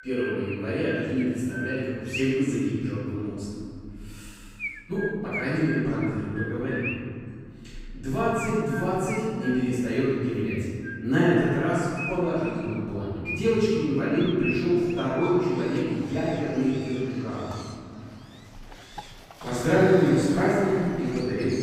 1 января, я даже не представляю, как у всех бы закипел бы мозг. Ну, по крайней мере, про дыры поговорили. 2020 не перестает удивлять. На этот раз в положительном плане. К девочке-инвалиду пришел второй человек ядерной державы. Поздравил ее с праздником и подарил